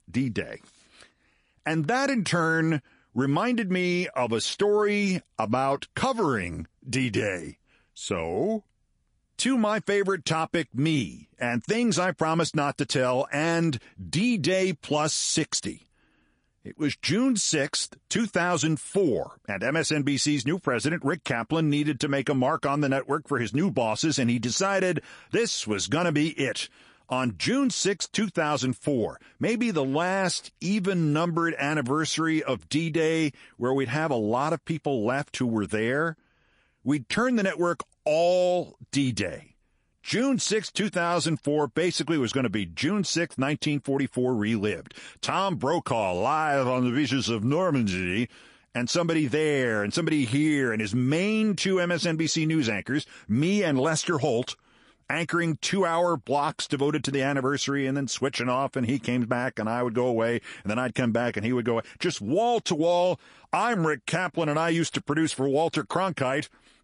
D Day. And that in turn reminded me of a story about covering D Day. So, to my favorite topic, me, and things I promised not to tell, and D Day plus 60. It was June 6th, 2004, and MSNBC's new president, Rick Kaplan, needed to make a mark on the network for his new bosses, and he decided this was going to be it. On June 6, 2004, maybe the last even numbered anniversary of D Day, where we'd have a lot of people left who were there, we'd turn the network all D Day. June 6, 2004, basically was going to be June 6, 1944, relived. Tom Brokaw live on the beaches of Normandy, and somebody there, and somebody here, and his main two MSNBC news anchors, me and Lester Holt. Anchoring two hour blocks devoted to the anniversary and then switching off, and he came back and I would go away, and then I'd come back and he would go just wall to wall. I'm Rick Kaplan, and I used to produce for Walter Cronkite